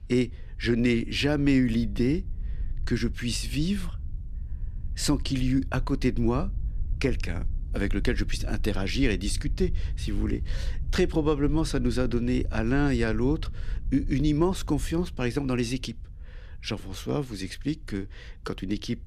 et je n'ai jamais eu l'idée que je puisse vivre sans qu'il y eût à côté de moi quelqu'un avec lequel je puisse interagir et discuter si vous voulez très probablement ça nous a donné à l'un et à l'autre une immense confiance par exemple dans les équipes jean-françois vous explique que quand une équipe